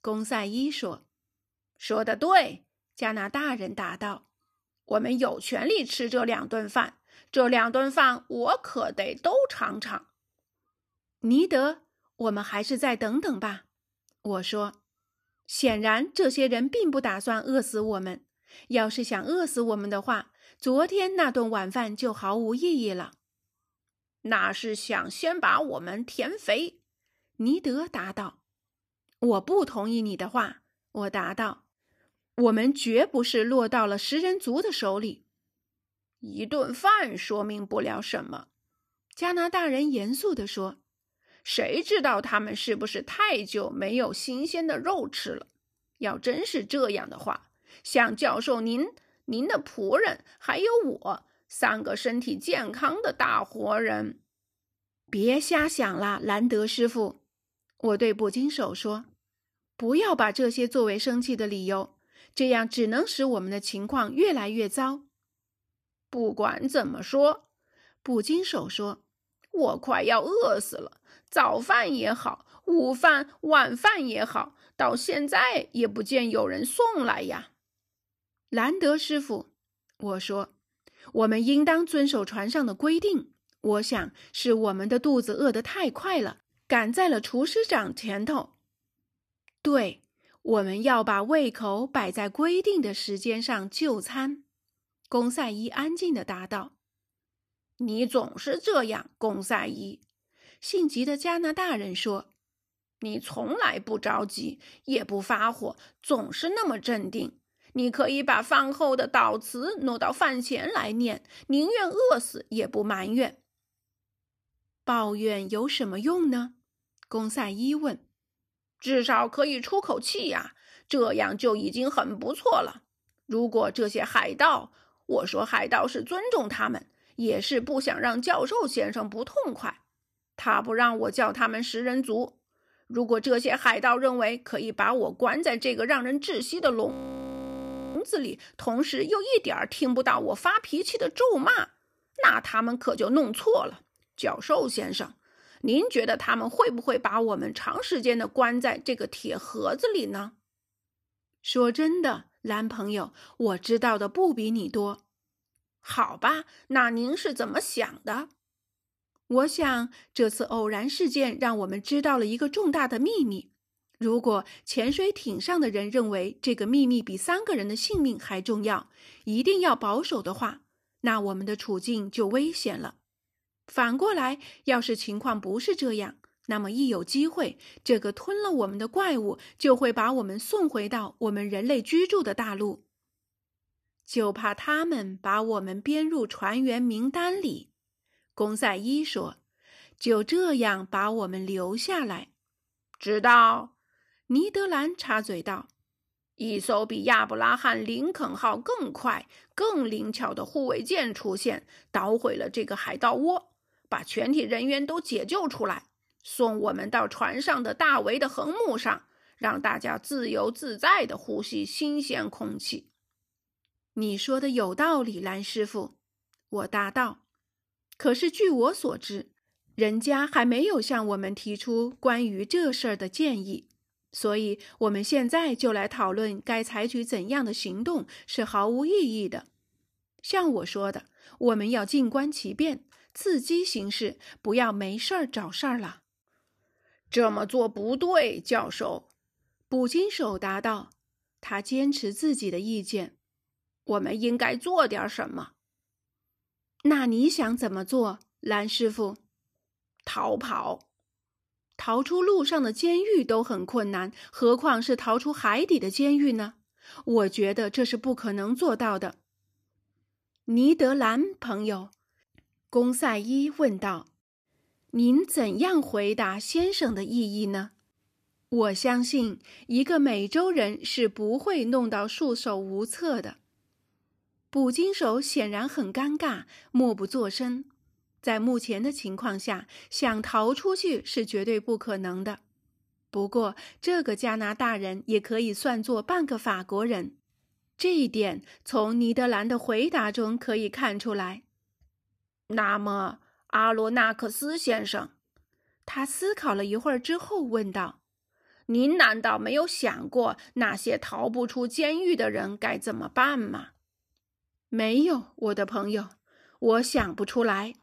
公赛一说。“说得对。”加拿大人答道，“我们有权利吃这两顿饭。这两顿饭我可得都尝尝。”尼德，我们还是再等等吧。”我说。“显然，这些人并不打算饿死我们。要是想饿死我们的话，昨天那顿晚饭就毫无意义了。”那是想先把我们填肥。”尼德答道。“我不同意你的话。”我答道。“我们绝不是落到了食人族的手里。”一顿饭说明不了什么。”加拿大人严肃地说。“谁知道他们是不是太久没有新鲜的肉吃了？要真是这样的话，像教授您、您的仆人还有我。”三个身体健康的大活人，别瞎想啦，兰德师傅。我对捕鲸手说：“不要把这些作为生气的理由，这样只能使我们的情况越来越糟。”不管怎么说，捕鲸手说：“我快要饿死了，早饭也好，午饭、晚饭也好，到现在也不见有人送来呀。”兰德师傅，我说。我们应当遵守船上的规定。我想是我们的肚子饿得太快了，赶在了厨师长前头。对，我们要把胃口摆在规定的时间上就餐。龚赛一安静地答道：“你总是这样。”龚赛一。性急的加拿大人说：“你从来不着急，也不发火，总是那么镇定。”你可以把饭后的祷词挪到饭前来念，宁愿饿死也不埋怨。抱怨有什么用呢？公赛伊问。至少可以出口气呀、啊，这样就已经很不错了。如果这些海盗，我说海盗是尊重他们，也是不想让教授先生不痛快。他不让我叫他们食人族。如果这些海盗认为可以把我关在这个让人窒息的笼子里，同时又一点儿听不到我发脾气的咒骂，那他们可就弄错了，教授先生。您觉得他们会不会把我们长时间的关在这个铁盒子里呢？说真的，蓝朋友，我知道的不比你多。好吧，那您是怎么想的？我想这次偶然事件让我们知道了一个重大的秘密。如果潜水艇上的人认为这个秘密比三个人的性命还重要，一定要保守的话，那我们的处境就危险了。反过来，要是情况不是这样，那么一有机会，这个吞了我们的怪物就会把我们送回到我们人类居住的大陆。就怕他们把我们编入船员名单里，公塞一说：“就这样把我们留下来，直到……”尼德兰插嘴道：“一艘比亚布拉汉·林肯号更快、更灵巧的护卫舰出现，捣毁了这个海盗窝，把全体人员都解救出来，送我们到船上的大围的横木上，让大家自由自在地呼吸新鲜空气。”你说的有道理，蓝师傅，我答道。可是据我所知，人家还没有向我们提出关于这事儿的建议。所以，我们现在就来讨论该采取怎样的行动是毫无意义的。像我说的，我们要静观其变，伺机行事，不要没事儿找事儿了。这么做不对，教授。捕鲸手答道，他坚持自己的意见。我们应该做点什么？那你想怎么做，蓝师傅？逃跑。逃出路上的监狱都很困难，何况是逃出海底的监狱呢？我觉得这是不可能做到的。尼德兰朋友，公赛伊问道：“您怎样回答先生的异议呢？”我相信一个美洲人是不会弄到束手无策的。捕鲸手显然很尴尬，默不作声。在目前的情况下，想逃出去是绝对不可能的。不过，这个加拿大人也可以算作半个法国人，这一点从尼德兰的回答中可以看出来。那么，阿罗纳克斯先生，他思考了一会儿之后问道：“您难道没有想过那些逃不出监狱的人该怎么办吗？”“没有，我的朋友，我想不出来。